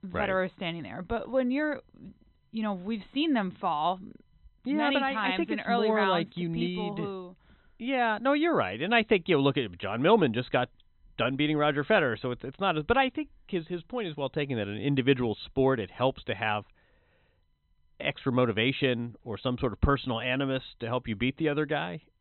veterans right. standing there? But when you're you know, we've seen them fall yeah, many but times I, I think in it's early rounds like to people need- who yeah, no, you're right, and I think you know. Look at John Millman just got done beating Roger Federer, so it's it's not. As, but I think his, his point is well taken that an individual sport it helps to have extra motivation or some sort of personal animus to help you beat the other guy.